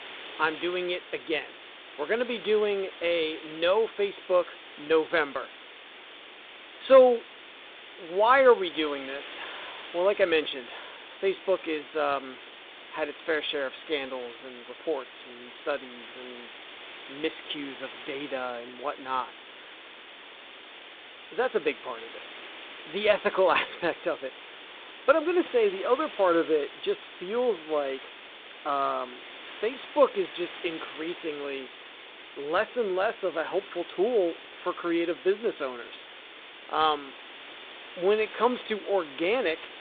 I'm doing it again. We're gonna be doing a no Facebook November. So, why are we doing this? Well, like I mentioned, Facebook is um, had its fair share of scandals and reports and studies and miscues of data and whatnot. That's a big part of it. The ethical aspect of it. But I'm going to say the other part of it just feels like um, Facebook is just increasingly less and less of a helpful tool for creative business owners. Um, when it comes to organic,